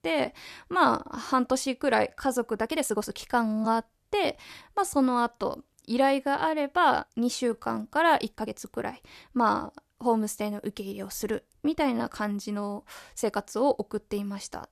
て、まあ、半年くらい家族だけで過ごす期間があって、まあ、その後、依頼があれば2週間から1ヶ月くらい、まあ、ホームステイの受け入れをする。みたいな感じの生活を送っていました